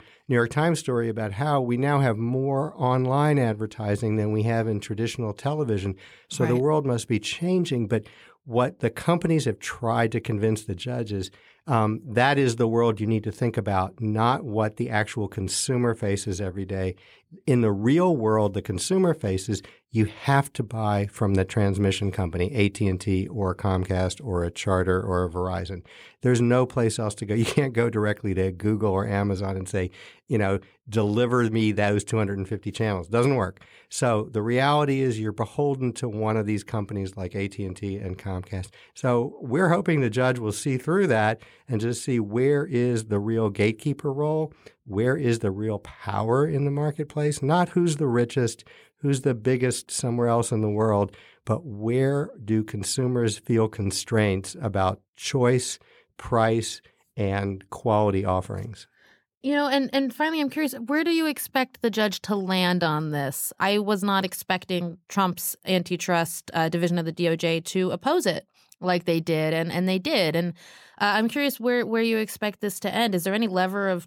New York Times story about how we now have more online advertising than we have in traditional television. So right. the world must be changing but What the companies have tried to convince the judges. Um, that is the world you need to think about. Not what the actual consumer faces every day. In the real world, the consumer faces you have to buy from the transmission company, AT and T or Comcast or a Charter or a Verizon. There's no place else to go. You can't go directly to Google or Amazon and say, you know, deliver me those 250 channels. It doesn't work. So the reality is you're beholden to one of these companies like AT and T and Comcast. So we're hoping the judge will see through that. And just see where is the real gatekeeper role, where is the real power in the marketplace, not who's the richest, who's the biggest somewhere else in the world, but where do consumers feel constraints about choice, price, and quality offerings? you know and, and finally i'm curious where do you expect the judge to land on this i was not expecting trump's antitrust uh, division of the doj to oppose it like they did and, and they did and uh, i'm curious where, where you expect this to end is there any lever of